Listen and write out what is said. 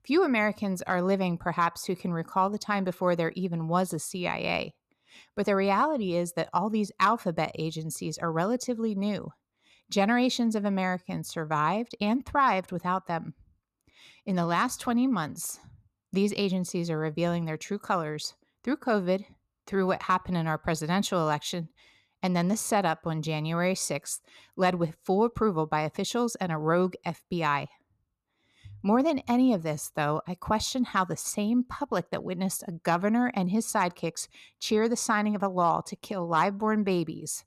Few Americans are living, perhaps, who can recall the time before there even was a CIA. But the reality is that all these alphabet agencies are relatively new. Generations of Americans survived and thrived without them. In the last 20 months, these agencies are revealing their true colors through COVID, through what happened in our presidential election, and then the setup on January 6th, led with full approval by officials and a rogue FBI. More than any of this, though, I question how the same public that witnessed a governor and his sidekicks cheer the signing of a law to kill live born babies